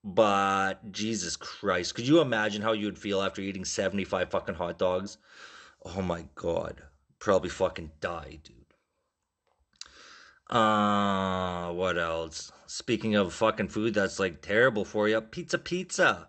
but jesus christ could you imagine how you would feel after eating 75 fucking hot dogs oh my god probably fucking die dude uh what else speaking of fucking food that's like terrible for you pizza pizza